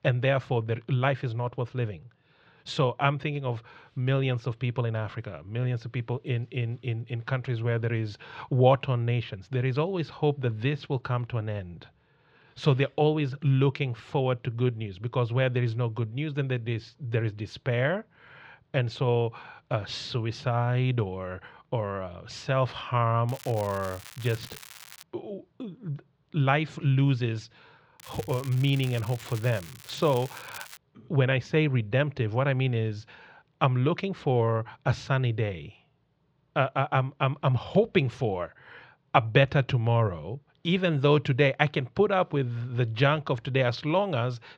and therefore their life is not worth living. So I'm thinking of millions of people in Africa, millions of people in, in, in, in countries where there is war torn nations. There is always hope that this will come to an end. So they're always looking forward to good news because where there is no good news, then there is there is despair, and so uh, suicide or or uh, self harm or just life loses meaning and hope for them. So when i say redemptive what i mean is i'm looking for a sunny day uh, I'm, I'm, I'm hoping for a better tomorrow even though today i can put up with the junk of today as long as